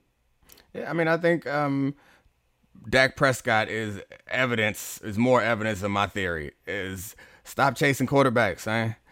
Yeah, I mean, I think um Dak Prescott is evidence is more evidence of my theory, is stop chasing quarterbacks, eh?